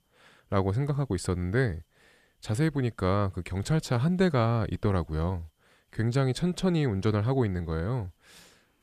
생각하고 있었는데 자세히 보니까 그 경찰차 한 대가 있더라고요. 굉장히 천천히 운전을 하고 있는 거예요.